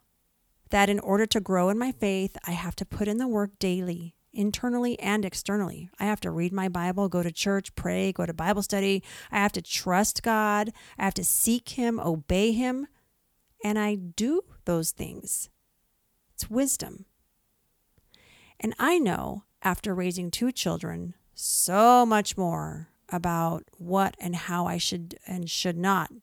that in order to grow in my faith i have to put in the work daily Internally and externally, I have to read my Bible, go to church, pray, go to Bible study. I have to trust God. I have to seek Him, obey Him. And I do those things. It's wisdom. And I know after raising two children so much more about what and how I should and should not